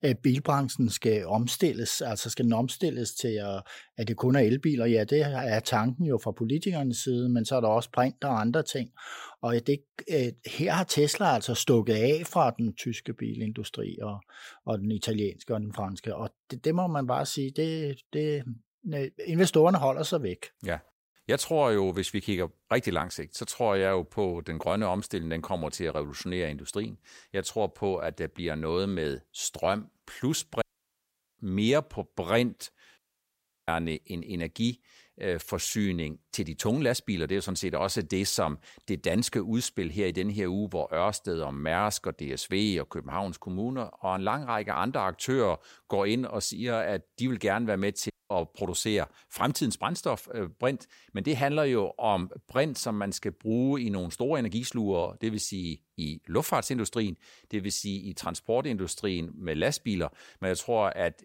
bilbranchen skal omstilles, altså skal den omstilles til at det kun er elbiler. Ja, det er tanken jo fra politikernes side, men så er der også printer og andre ting. Og det her har Tesla altså stukket af fra den tyske bilindustri og, og den italienske og den franske. Og det, det må man bare sige, det, det investorerne holder sig væk. Ja. Jeg tror jo, hvis vi kigger rigtig langsigt, så tror jeg jo på at den grønne omstilling, den kommer til at revolutionere industrien. Jeg tror på, at der bliver noget med strøm plus brint. mere på brint værende en energiforsyning til de tunge lastbiler. Det er jo sådan set også det, som det danske udspil her i den her uge, hvor Ørsted og Mærsk og DSV og Københavns Kommune og en lang række andre aktører går ind og siger, at de vil gerne være med til at producere fremtidens brændstof, brint. Men det handler jo om brint, som man skal bruge i nogle store energisluer, det vil sige i luftfartsindustrien, det vil sige i transportindustrien med lastbiler. Men jeg tror, at